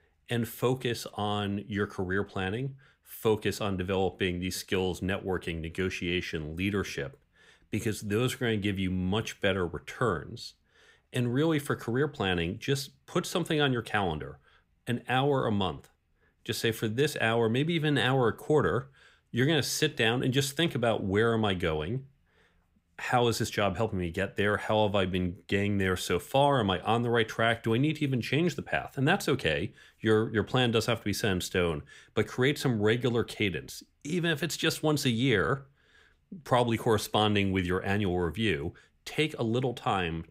and focus on your career planning. Focus on developing these skills, networking, negotiation, leadership, because those are going to give you much better returns. And really, for career planning, just put something on your calendar an hour a month. Just say for this hour, maybe even an hour a quarter, you're going to sit down and just think about where am I going? How is this job helping me get there? How have I been getting there so far? Am I on the right track? Do I need to even change the path? And that's okay. Your your plan does have to be set in stone, but create some regular cadence. Even if it's just once a year, probably corresponding with your annual review. Take a little time